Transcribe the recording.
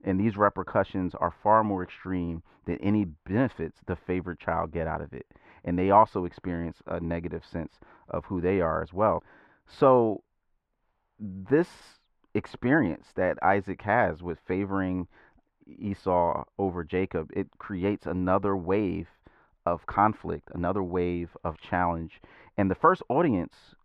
And these repercussions are far more extreme than any benefits the favored child get out of it. And they also experience a negative sense of who they are as well. So this experience that isaac has with favoring esau over jacob it creates another wave of conflict another wave of challenge and the first audience